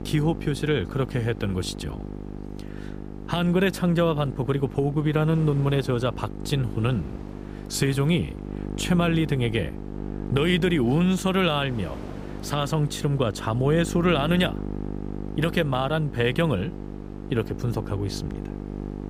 기호 표시를 그렇게 했던 것이죠 한글의 창자와 반포 그리고 보급이라는 논문의 저자 박진호는 세종이 최만리 등에게 너희들이 운서를 알며 사성치름과 자모의 수를 아느냐? 이렇게 말한 배경을 이렇게 분석하고 있습니다.